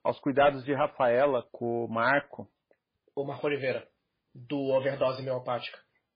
Aos Cuidados de Rafaela com o Marco. O Marco Oliveira. Do Overdose Neopática.